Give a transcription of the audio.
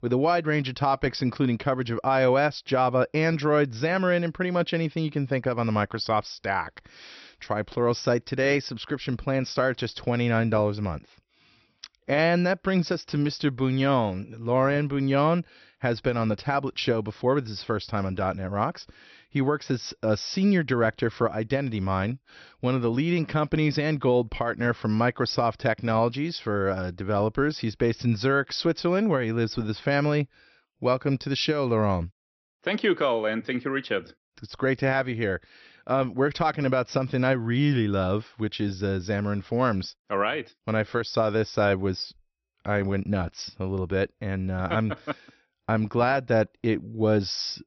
with a wide range of topics including coverage of iOS, Java, Android, Xamarin, and pretty much anything you can think of on the Microsoft stack. Try Pluralsight today. Subscription plans start at just $29 a month. And that brings us to Mr. Buñón. Lauren Buñón has been on the Tablet Show before, but this is his first time on .NET Rocks. He works as a senior director for Identity IdentityMine, one of the leading companies and gold partner from Microsoft Technologies for uh, developers. He's based in Zurich, Switzerland, where he lives with his family. Welcome to the show, Laurent. Thank you, Cole, and thank you, Richard it's great to have you here um, we're talking about something i really love which is uh, xamarin forms all right when i first saw this i was i went nuts a little bit and uh, i'm i'm glad that it was